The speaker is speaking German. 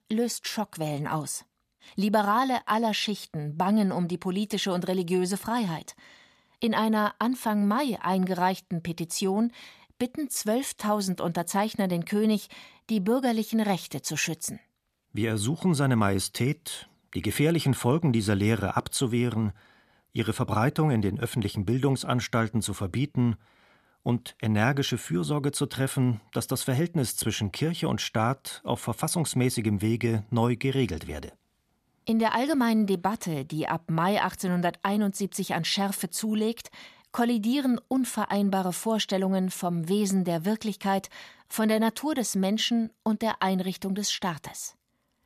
löst Schockwellen aus. Liberale aller Schichten bangen um die politische und religiöse Freiheit. In einer Anfang Mai eingereichten Petition bitten zwölftausend Unterzeichner den König, die bürgerlichen Rechte zu schützen. Wir ersuchen Seine Majestät, die gefährlichen Folgen dieser Lehre abzuwehren, ihre Verbreitung in den öffentlichen Bildungsanstalten zu verbieten und energische Fürsorge zu treffen, dass das Verhältnis zwischen Kirche und Staat auf verfassungsmäßigem Wege neu geregelt werde. In der allgemeinen Debatte, die ab Mai 1871 an Schärfe zulegt, kollidieren unvereinbare Vorstellungen vom Wesen der Wirklichkeit, von der Natur des Menschen und der Einrichtung des Staates.